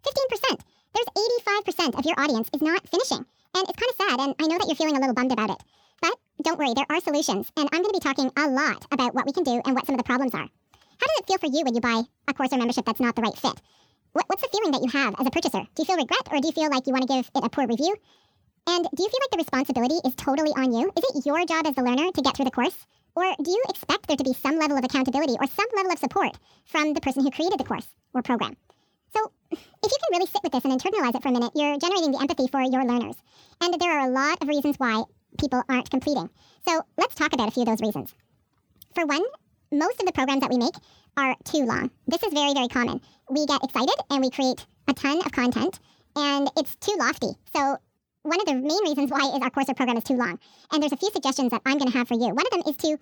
15%. There's 85% of your audience is not finishing. And it's kind of sad, and I know that you're feeling a little bummed about it. But don't worry, there are solutions, and I'm going to be talking a lot about what we can do and what some of the problems are. How does it feel for you when you buy a course or membership that's not the right fit? What's the feeling that you have as a purchaser? Do you feel regret or do you feel like you want to give it a poor review? And do you feel like the responsibility is totally on you? Is it your job as the learner to get through the course? Or do you expect there to be some level of accountability or some level of support from the person who created the course or program? So, If you can really sit with this and internalize it for a minute, you're generating the empathy for your learners. And there are a lot of reasons why people aren't completing. So, let's talk about a few of those reasons. For one, most of the programs that we make are too long. This is very, very common. We get excited and we create a ton of content and it's too lofty. So, one of the main reasons why is our course or program is too long. And there's a few suggestions that I'm going to have for you. One of them is to